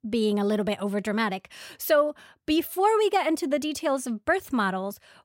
being a little bit overdramatic so before we get into the details of birth models,